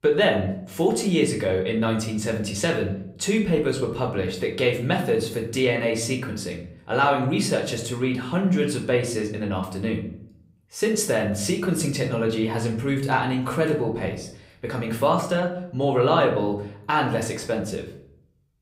But then, 40 years ago in 1977, two papers were published that gave methods for DNA sequencing. Allowing researchers to read hundreds of bases in an afternoon. Since then, sequencing technology has improved at an incredible pace, becoming faster, more reliable, and less expensive.